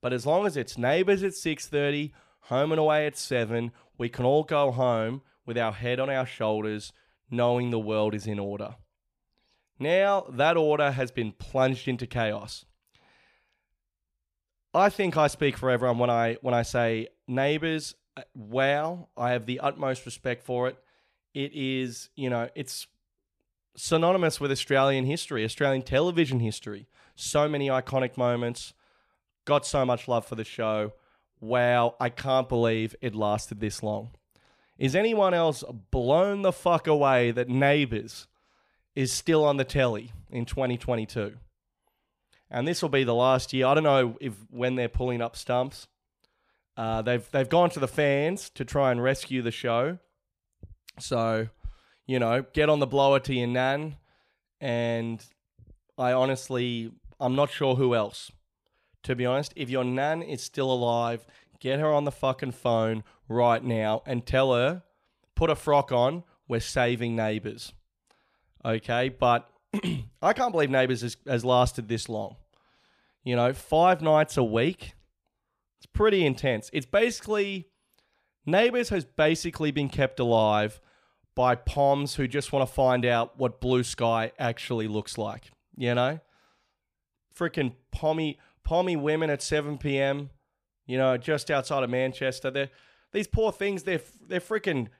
But as long as it's neighbours at six thirty, home and away at seven, we can all go home with our head on our shoulders, knowing the world is in order. Now that order has been plunged into chaos. I think I speak for everyone when I when I say neighbours. Wow, well, I have the utmost respect for it. It is, you know, it's synonymous with Australian history, Australian television history. So many iconic moments. Got so much love for the show. Wow, I can't believe it lasted this long. Is anyone else blown the fuck away that Neighbours is still on the telly in 2022? And this will be the last year. I don't know if when they're pulling up stumps, have uh, they've, they've gone to the fans to try and rescue the show. So, you know, get on the blower to your nan. And I honestly, I'm not sure who else, to be honest. If your nan is still alive, get her on the fucking phone right now and tell her, put a frock on. We're saving neighbors. Okay. But I can't believe neighbors has, has lasted this long. You know, five nights a week. It's pretty intense. It's basically, neighbors has basically been kept alive. By poms who just want to find out what blue sky actually looks like, you know, freaking pommy pommy women at seven pm, you know, just outside of Manchester. They, these poor things, they're they're freaking